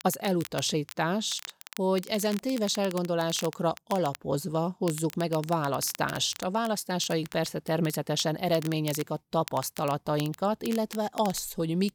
az elutasítást, hogy ezen téves elgondolásokra alapozva hozzuk meg a választást. A választásaik persze természetesen eredményezik a tapasztalatainkat, illetve az, hogy